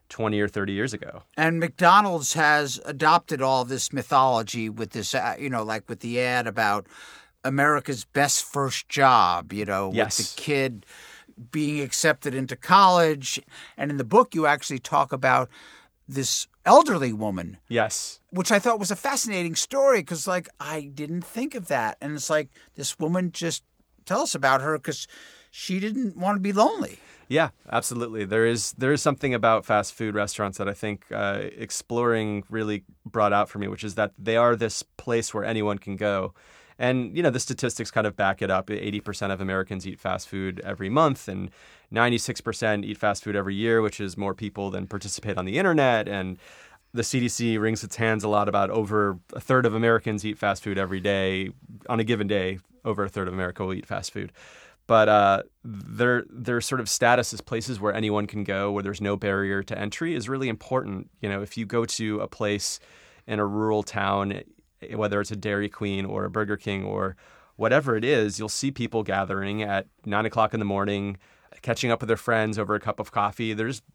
20 or 30 years ago. And McDonald's has adopted all this mythology with this, ad, you know, like with the ad about America's best first job, you know, yes. with the kid being accepted into college. And in the book, you actually talk about this elderly woman. Yes. Which I thought was a fascinating story because, like, I didn't think of that. And it's like, this woman just tell us about her because she didn't want to be lonely. Yeah, absolutely. There is there is something about fast food restaurants that I think uh, exploring really brought out for me, which is that they are this place where anyone can go, and you know the statistics kind of back it up. Eighty percent of Americans eat fast food every month, and ninety six percent eat fast food every year, which is more people than participate on the internet. And the CDC rings its hands a lot about over a third of Americans eat fast food every day. On a given day, over a third of America will eat fast food. But uh, their, their sort of status as places where anyone can go, where there's no barrier to entry, is really important. You know, if you go to a place in a rural town, whether it's a Dairy Queen or a Burger King or whatever it is, you'll see people gathering at 9 o'clock in the morning, catching up with their friends over a cup of coffee. There's...